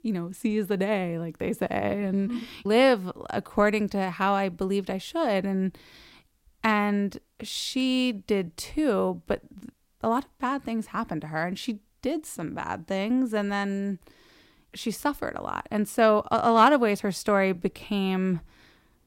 you know seize the day like they say and mm-hmm. live according to how i believed i should and and she did too but a lot of bad things happened to her and she did some bad things and then she suffered a lot and so a, a lot of ways her story became